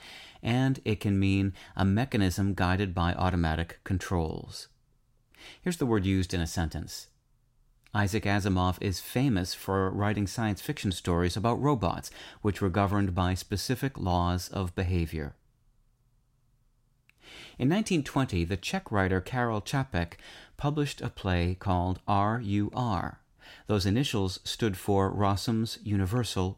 And it can mean a mechanism guided by automatic controls. Here's the word used in a sentence Isaac Asimov is famous for writing science fiction stories about robots, which were governed by specific laws of behavior. In 1920, the Czech writer Carol Čapek published a play called R.U.R. Those initials stood for Rossum's Universal